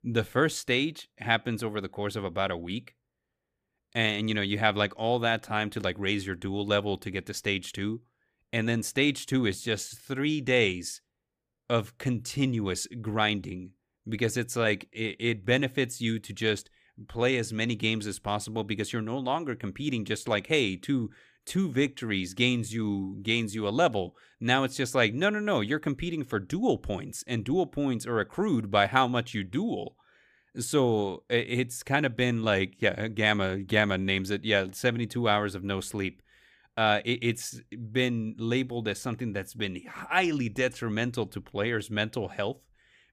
the first stage happens over the course of about a week and you know you have like all that time to like raise your duel level to get to stage 2 and then stage 2 is just 3 days of continuous grinding because it's like it, it benefits you to just play as many games as possible because you're no longer competing just like hey to Two victories gains you gains you a level. Now it's just like, no, no, no, you're competing for dual points, and dual points are accrued by how much you duel. So it's kind of been like, yeah, gamma gamma names it, yeah, 72 hours of no sleep. Uh, it, it's been labeled as something that's been highly detrimental to players' mental health